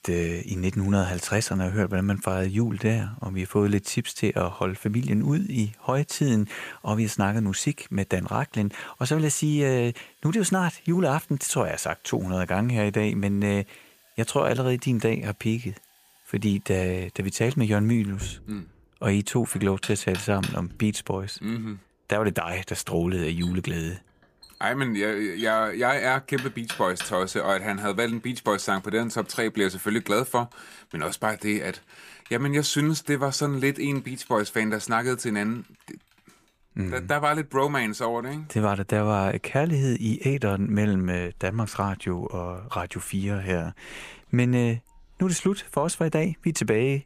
øh, i 1950'erne og hørt, hvordan man fejrede jul der, og vi har fået lidt tips til at holde familien ud i højtiden, og vi har snakket musik med Dan Rackland. Og så vil jeg sige, øh, nu er det jo snart juleaften, det tror jeg har sagt 200 gange her i dag, men øh, jeg tror allerede din dag har pigget. Fordi da, da vi talte med Jørgen Mylhus, mm. og I to fik lov til at tale sammen om Beats Boys, mm-hmm. der var det dig, der strålede af juleglæde. Ej, men jeg, jeg, jeg er kæmpe Beach Boys-tosse, og at han havde valgt en Beach Boys-sang på den top 3, bliver jeg selvfølgelig glad for. Men også bare det, at... men jeg synes, det var sådan lidt en Beach Boys-fan, der snakkede til en anden... Det, mm. der, der var lidt bromance over det, ikke? Det var det. Der var kærlighed i æderen mellem Danmarks Radio og Radio 4 her. Men øh, nu er det slut for os for i dag. Vi er tilbage